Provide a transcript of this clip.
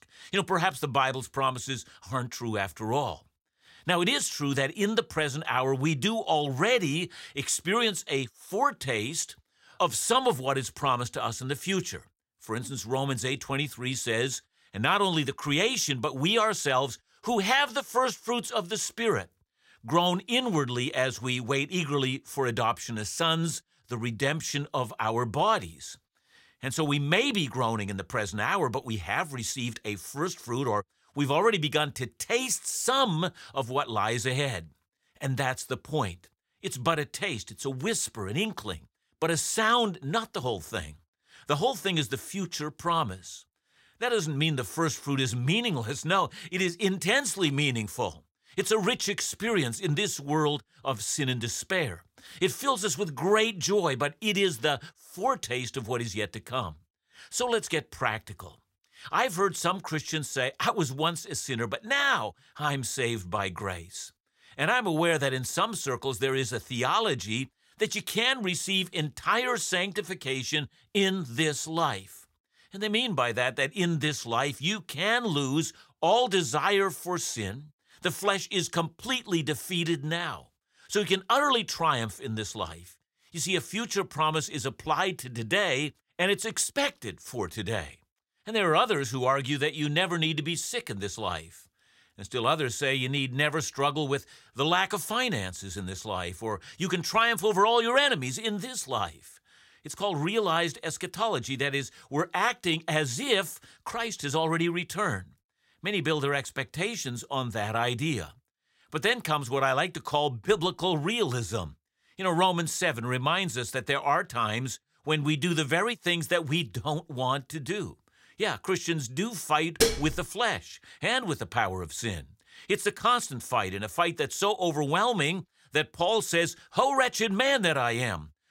You know, perhaps the Bible's promises aren't true after all. Now, it is true that in the present hour we do already experience a foretaste of some of what is promised to us in the future. For instance, Romans 8:23 says, "And not only the creation, but we ourselves" who have the first fruits of the spirit grown inwardly as we wait eagerly for adoption as sons the redemption of our bodies and so we may be groaning in the present hour but we have received a first fruit or we've already begun to taste some of what lies ahead and that's the point it's but a taste it's a whisper an inkling but a sound not the whole thing the whole thing is the future promise that doesn't mean the first fruit is meaningless. No, it is intensely meaningful. It's a rich experience in this world of sin and despair. It fills us with great joy, but it is the foretaste of what is yet to come. So let's get practical. I've heard some Christians say, I was once a sinner, but now I'm saved by grace. And I'm aware that in some circles there is a theology that you can receive entire sanctification in this life. And they mean by that that in this life you can lose all desire for sin. The flesh is completely defeated now. So you can utterly triumph in this life. You see, a future promise is applied to today and it's expected for today. And there are others who argue that you never need to be sick in this life. And still others say you need never struggle with the lack of finances in this life, or you can triumph over all your enemies in this life. It's called realized eschatology. That is, we're acting as if Christ has already returned. Many build their expectations on that idea. But then comes what I like to call biblical realism. You know, Romans 7 reminds us that there are times when we do the very things that we don't want to do. Yeah, Christians do fight with the flesh and with the power of sin. It's a constant fight, and a fight that's so overwhelming that Paul says, Oh, wretched man that I am!